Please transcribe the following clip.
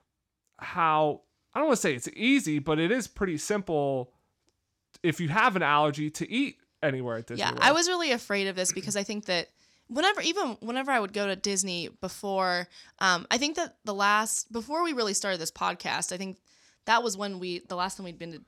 how i don't want to say it's easy but it is pretty simple if you have an allergy to eat anywhere at this yeah World. i was really afraid of this because i think that Whenever, even whenever I would go to Disney before, um, I think that the last, before we really started this podcast, I think that was when we, the last time we'd been to